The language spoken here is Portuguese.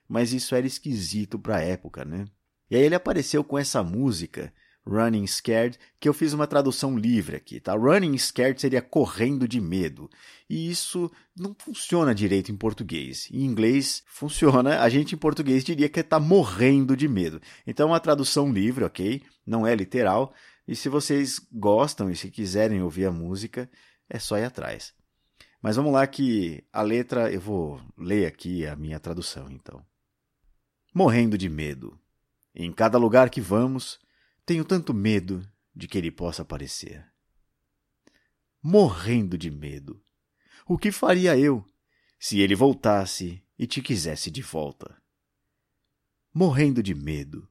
mas isso era esquisito para a época, né? E aí ele apareceu com essa música, Running Scared, que eu fiz uma tradução livre aqui. Tá, Running Scared seria correndo de medo. E isso não funciona direito em português. Em inglês funciona. A gente em português diria que é tá morrendo de medo. Então uma tradução livre, ok? Não é literal. E se vocês gostam e se quiserem ouvir a música é só ir atrás. Mas vamos lá que a letra eu vou ler aqui a minha tradução então: Morrendo de medo, em cada lugar que vamos tenho tanto medo de que ele possa aparecer. Morrendo de medo, o que faria eu se ele voltasse e te quisesse de volta? Morrendo de medo,